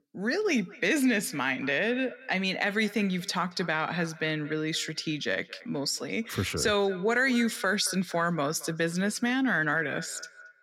really business minded. I mean, everything you've talked about has been really strategic, mostly. For sure. So what are you, first and foremost, a businessman or an artist?